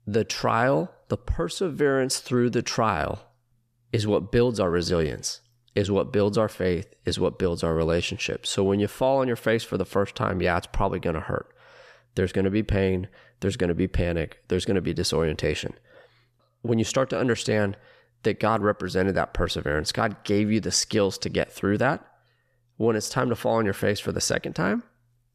The trial, the perseverance through the trial is what builds our resilience. Is what builds our faith, is what builds our relationship. So when you fall on your face for the first time, yeah, it's probably gonna hurt. There's gonna be pain, there's gonna be panic, there's gonna be disorientation. When you start to understand that God represented that perseverance, God gave you the skills to get through that, when it's time to fall on your face for the second time,